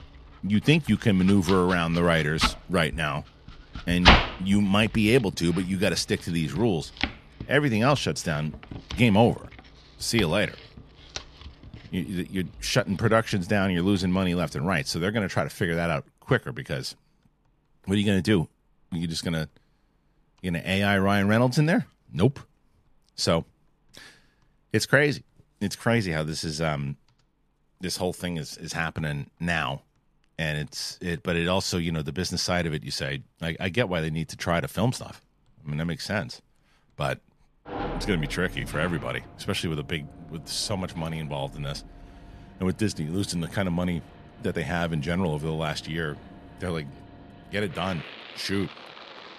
you think you can maneuver around the writers right now and you might be able to but you got to stick to these rules everything else shuts down game over see you later you, you're shutting productions down you're losing money left and right so they're going to try to figure that out quicker because what are you going to do you're just going to you to ai ryan reynolds in there nope so it's crazy it's crazy how this is um this whole thing is is happening now and it's it but it also you know the business side of it you say i, I get why they need to try to film stuff i mean that makes sense but it's going to be tricky for everybody especially with a big with so much money involved in this and with disney losing the kind of money that they have in general over the last year they're like get it done shoot